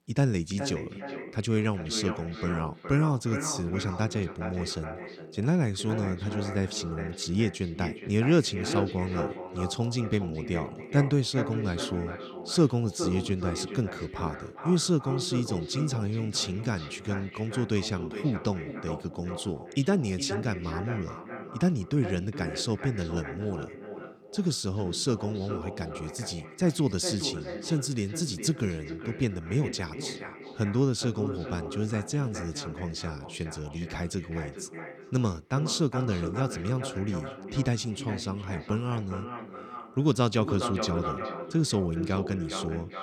一旦累积久了，它就会让我们社工 burn out。burn out 这个词，我想大家也不陌生。简单来说呢，它就是在形容职业倦怠。你的热情烧光了，你的冲劲被磨掉了。但对社工来说，社工的职业倦怠是更可怕的，因为社工是一种经常要用情感去跟工作对象互动的一个工作。一旦你的情感麻木了，一旦你对人的感受变得冷漠了，这个时候社工往往会感觉自己在做的事情，甚至连自己这个人都变得没有价值。很多的社工伙伴就是在这样子的情况下选择离开这个位置。那么，当社工的人要怎么样处理替代性创伤还有 burn out 呢？如果照教科书教的，这个时候我应该要跟你说